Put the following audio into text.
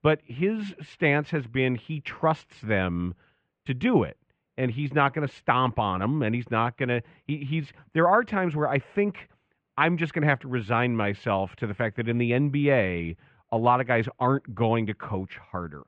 but his stance has been he trusts them to do it and he's not going to stomp on them and he's not going to he, he's there are times where i think i'm just going to have to resign myself to the fact that in the nba a lot of guys aren't going to coach harder